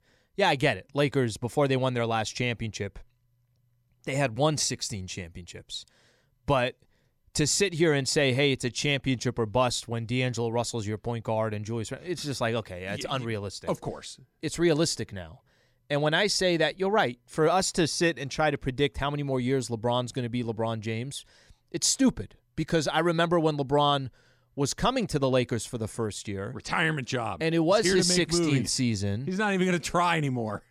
Yeah, I get it. Lakers, before they won their last championship, they had won 16 championships. But to sit here and say, hey, it's a championship or bust when D'Angelo Russell's your point guard and Julius, R-, it's just like, okay, yeah, it's yeah, unrealistic. Of course. It's realistic now. And when I say that, you're right. For us to sit and try to predict how many more years LeBron's going to be LeBron James, it's stupid because i remember when lebron was coming to the lakers for the first year retirement job and it was his 16th moves. season he's not even going to try anymore